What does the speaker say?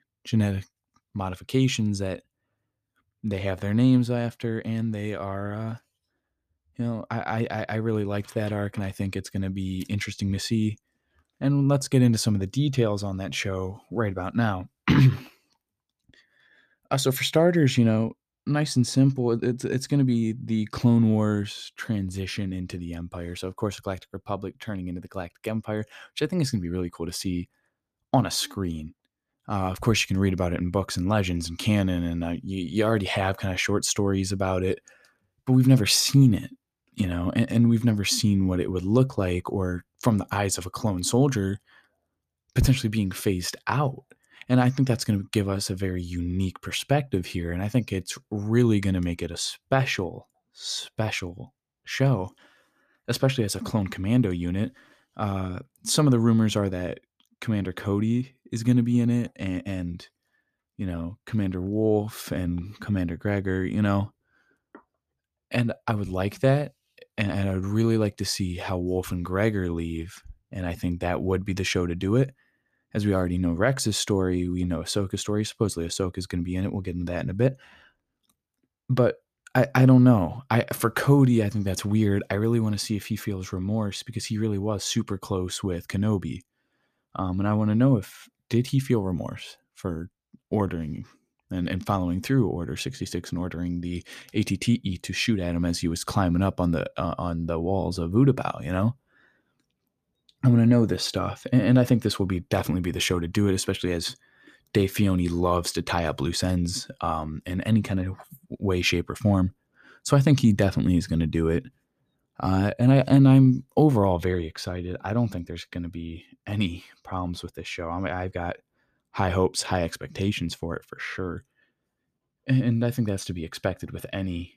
genetic modifications that they have their names after and they are uh, you know I, I i really liked that arc and i think it's going to be interesting to see and let's get into some of the details on that show right about now uh, so for starters you know nice and simple it's it's going to be the clone wars transition into the empire so of course the galactic republic turning into the galactic empire which i think is going to be really cool to see on a screen uh, of course you can read about it in books and legends and canon and uh, you, you already have kind of short stories about it but we've never seen it you know and, and we've never seen what it would look like or from the eyes of a clone soldier potentially being phased out and I think that's going to give us a very unique perspective here. And I think it's really going to make it a special, special show, especially as a clone commando unit. Uh, some of the rumors are that Commander Cody is going to be in it, and, and, you know, Commander Wolf and Commander Gregor, you know. And I would like that. And I would really like to see how Wolf and Gregor leave. And I think that would be the show to do it. As we already know, Rex's story. We know Ahsoka's story. Supposedly, Ahsoka's going to be in it. We'll get into that in a bit. But I, I don't know. I for Cody, I think that's weird. I really want to see if he feels remorse because he really was super close with Kenobi. Um, and I want to know if did he feel remorse for ordering and, and following through Order sixty six and ordering the ATTE to shoot at him as he was climbing up on the uh, on the walls of Vudabau. You know. I'm gonna know this stuff, and I think this will be definitely be the show to do it. Especially as Dave Fioni loves to tie up loose ends um, in any kind of way, shape, or form. So I think he definitely is gonna do it, uh, and I and I'm overall very excited. I don't think there's gonna be any problems with this show. I mean, I've got high hopes, high expectations for it for sure, and I think that's to be expected with any